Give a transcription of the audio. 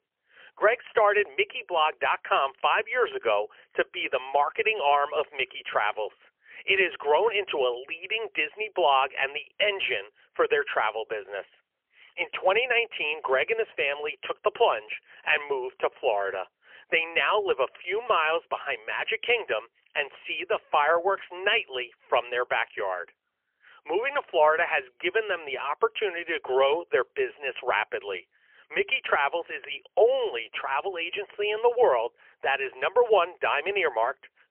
Greg started MickeyBlog.com five years ago to be the marketing arm of Mickey Travels. It has grown into a leading Disney blog and the engine for their travel business. In 2019, Greg and his family took the plunge and moved to Florida. They now live a few miles behind Magic Kingdom and see the fireworks nightly from their backyard. Moving to Florida has given them the opportunity to grow their business rapidly. Mickey Travels is the only travel agency in the world that is number one, diamond earmarked,